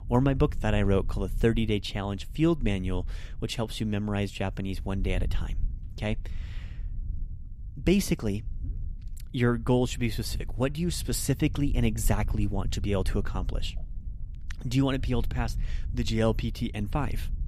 or my book that I wrote called "The 30 Day Challenge Field Manual," which helps you memorize Japanese one day at a time. Okay, basically, your goal should be specific. What do you specifically and exactly want to be able to accomplish? Do you want to be able to pass the GLPT N5?